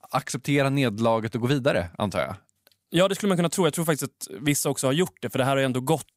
Acceptera nedlaget och gå vidare, antar jag. Ja, det skulle man kunna tro. Jag tror faktiskt att vissa också har gjort det, för det här har ju ändå gått